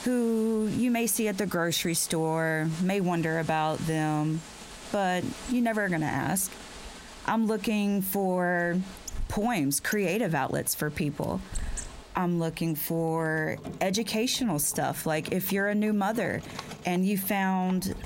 Who you may see at the grocery store, may wonder about them, but you never going to ask. I'm looking for poems, creative outlets for people I'm looking for educational stuff. Like, if you're a new mother and you found